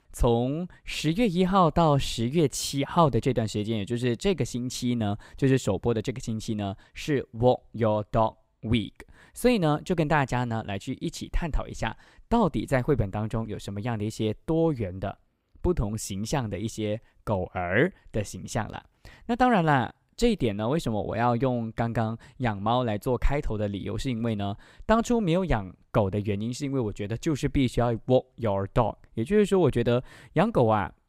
从十月一号到十月七号的这段时间，也就是这个星期呢，就是首播的这个星期呢，是 Walk Your Dog Week，所以呢，就跟大家呢来去一起探讨一下，到底在绘本当中有什么样的一些多元的、不同形象的一些狗儿的形象了。那当然啦。这一点呢，为什么我要用刚刚养猫来做开头的理由？是因为呢，当初没有养狗的原因，是因为我觉得就是必须要 walk your dog，也就是说，我觉得养狗啊